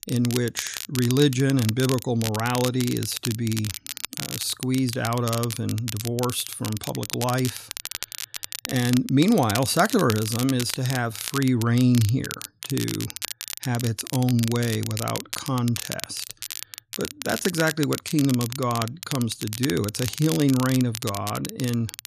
in which religion and biblical morality is to be uh, squeezed out of and divorced from public life and meanwhile secularism is to have free reign here to have its own way without contest. But that's exactly what Kingdom of God comes to do. It's a healing reign of God in